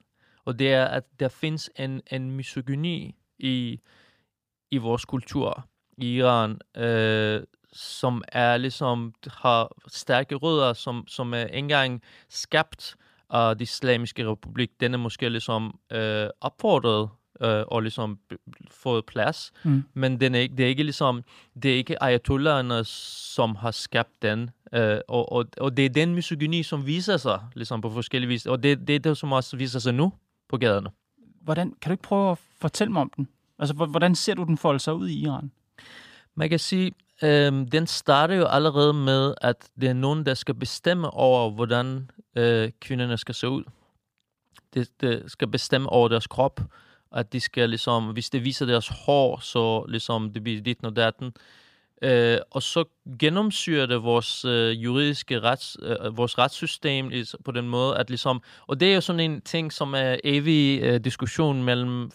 Og det er, at der findes en, en, misogyni i, i vores kultur i Iran, øh, som er ligesom, har stærke rødder, som, som er engang skabt af uh, det islamiske republik. Den er måske ligesom, uh, opfordret uh, og ligesom, fået plads, mm. men den er ikke, det er ikke, ligesom, det er ikke ayatullerne, som har skabt den. Uh, og, og, og, det er den misogyni, som viser sig ligesom, på forskellige vis. Og det, det, er det, som også viser sig nu på gaderne. Hvordan, kan du ikke prøve at fortælle mig om den? Altså, hvordan ser du den folde sig ud i Iran? Man kan sige, Uh, den starter jo allerede med, at det er nogen der skal bestemme over hvordan uh, kvinderne skal se ud. Det, det skal bestemme over deres krop, at de skal ligesom, hvis det viser deres hår så ligesom det bliver dit noget derdanne. Uh, og så gennemsyrer det vores uh, juridiske rets, uh, vores retssystem på den måde at ligesom og det er jo sådan en ting som er evig uh, diskussion mellem